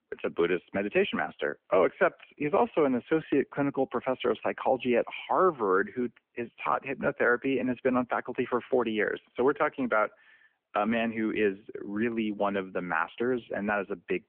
Uh, it's a Buddhist meditation master. Oh, except he's also an associate clinical professor of psychology at Harvard, who has taught hypnotherapy and has been on faculty for forty years. So we're talking about. A man who is really one of the masters. And that is a big